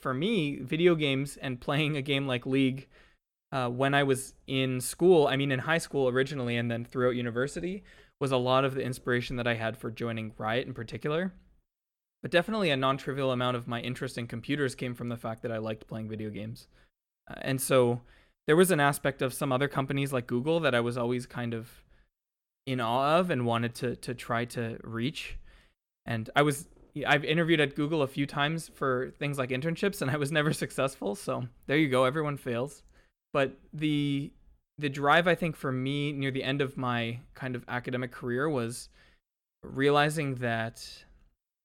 for me video games and playing a game like League uh, when I was in school I mean in high school originally and then throughout university was a lot of the inspiration that I had for joining Riot in particular, but definitely a non-trivial amount of my interest in computers came from the fact that I liked playing video games, uh, and so there was an aspect of some other companies like Google that I was always kind of. In awe of and wanted to to try to reach, and I was I've interviewed at Google a few times for things like internships and I was never successful. So there you go, everyone fails. But the the drive I think for me near the end of my kind of academic career was realizing that